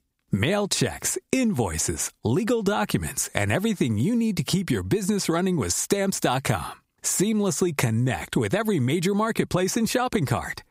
Mail checks, invoices, legal documents, and everything you need to keep your business running with Stamps.com seamlessly connect with every major marketplace and shopping cart.